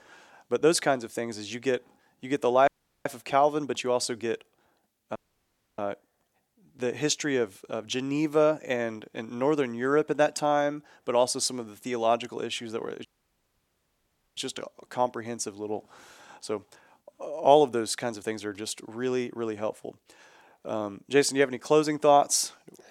but those kinds of things as you get you get the life of calvin but you also get uh, the history of, of geneva and, and northern europe at that time but also some of the theological issues that were it's just a comprehensive little so all of those kinds of things are just really really helpful um, Jason do you have any closing thoughts?